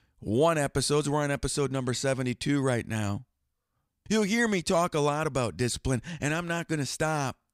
episodes. We're on episode number 72 right now. You'll hear me talk a lot about discipline, and I'm not going to stop.